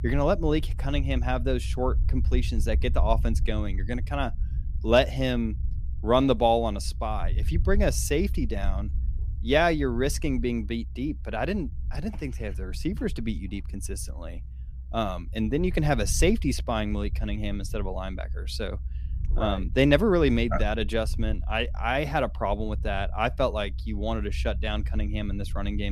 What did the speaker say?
you're going to let malik cunningham have those short completions that get the offense going you're going to kind of let him run the ball on a spy if you bring a safety down yeah you're risking being beat deep but i didn't i didn't think they have the receivers to beat you deep consistently um, and then you can have a safety spying Malik Cunningham instead of a linebacker. So um, right. they never really made that adjustment. I, I had a problem with that. I felt like you wanted to shut down Cunningham in this running